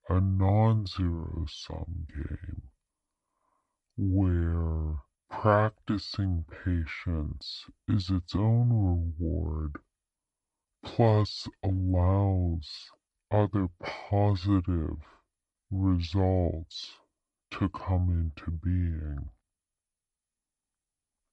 a non zero sum game where practicing patience is its own reward plus allows other positive results to come into being.